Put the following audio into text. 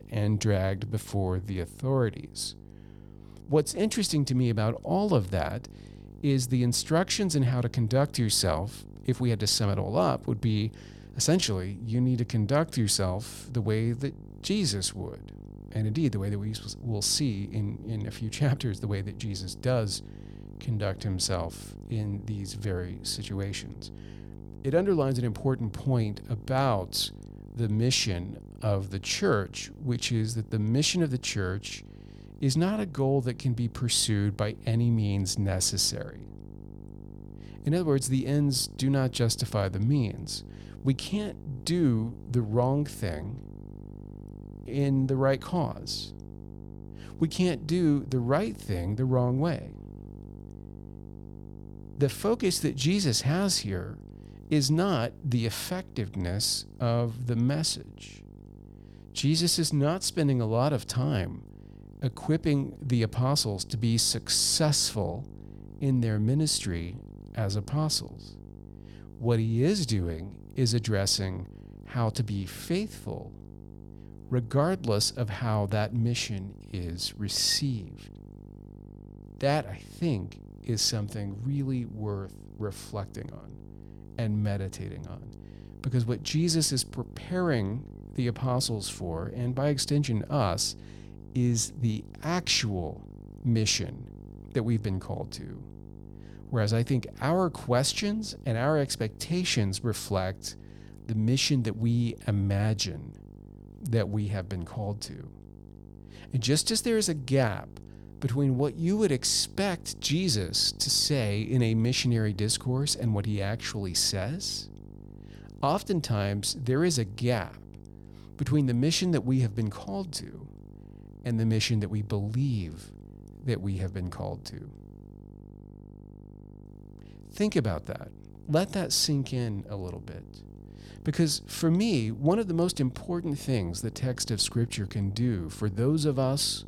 and dragged before the authorities. What's interesting to me about all of that is the instructions in how to conduct yourself, if we had to sum it all up, would be essentially you need to conduct yourself the way that Jesus would, and indeed the way that we will see in, in a few chapters the way that Jesus does conduct himself in these very situations. It underlines an important point about the mission of the church, which is that the mission of the church is not a goal that can be pursued by any means necessary. In other words, the ends do not justify the means. We can't do the wrong thing in the right cause, we can't do the right thing the wrong way. The focus that Jesus has here. Is not the effectiveness of the message. Jesus is not spending a lot of time equipping the apostles to be successful in their ministry as apostles. What he is doing is addressing how to be faithful, regardless of how that mission is received. That, I think, is something really worth reflecting on and meditating on because what Jesus is preparing the apostles for and by extension us is the actual mission that we've been called to whereas i think our questions and our expectations reflect the mission that we imagine that we have been called to and just as there is a gap between what you would expect Jesus to say in a missionary discourse and what he actually says, oftentimes there is a gap between the mission that we have been called to and the mission that we believe that we have been called to. Think about that. Let that sink in a little bit. Because for me, one of the most important things the text of Scripture can do for those of us